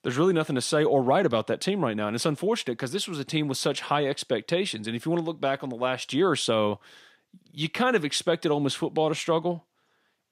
there's really nothing to say or write about that team right now. And it's unfortunate because this was a team with such high expectations. And if you want to look back on the last year or so, you kind of expected Ole Miss football to struggle